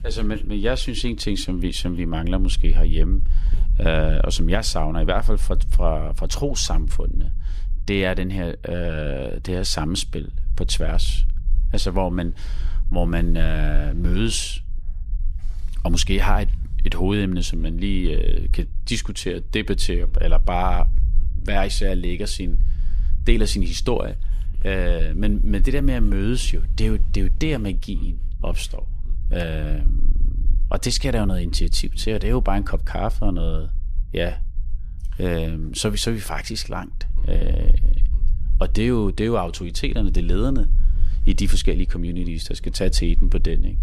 Altså, men, men jeg synes en ting, som vi, som vi mangler måske herhjemme hjemme, øh, og som jeg savner i hvert fald fra fra, fra samfundene, det er den her øh, det her samspil på tværs. Altså, hvor man hvor man øh, mødes og måske har et et hovedemne, som man lige øh, kan diskutere, debattere eller bare hver især lægger sin del af sin historie. Øh, men, men det der med at mødes jo, det er jo det er jo der magien opstår. Øhm, og det skal der jo noget initiativ til, og det er jo bare en kop kaffe og noget, ja øhm, så, er vi, så er vi faktisk langt øhm, og det er, jo, det er jo autoriteterne, det er lederne i de forskellige communities, der skal tage den på den